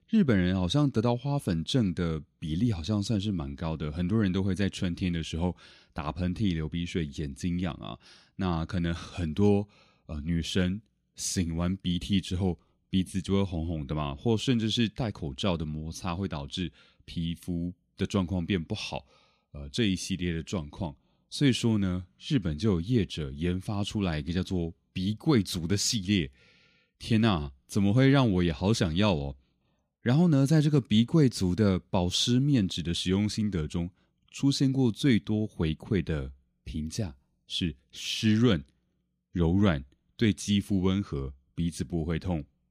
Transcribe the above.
日本人好像得到花粉症的比例好像算是蛮高的，很多人都会在春天的时候打喷嚏、流鼻水、眼睛痒啊。那可能很多。呃，女生擤完鼻涕之后，鼻子就会红红的嘛，或甚至是戴口罩的摩擦会导致皮肤的状况变不好，呃，这一系列的状况，所以说呢，日本就有业者研发出来一个叫做“鼻贵族”的系列。天哪、啊，怎么会让我也好想要哦！然后呢，在这个“鼻贵族”的保湿面纸的使用心得中，出现过最多回馈的评价是湿润、柔软。对肌肤温和，鼻子不会痛